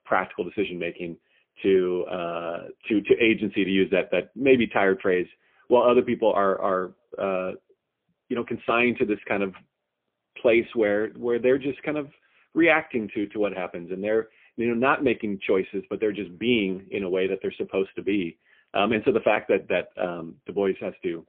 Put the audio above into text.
practical decision making to uh, to to agency to use that that maybe tired phrase while other people are are uh, you know consigned to this kind of place where where they're just kind of Reacting to to what happens, and they're you know not making choices, but they're just being in a way that they're supposed to be. Um, and so the fact that that um, Du Bois has to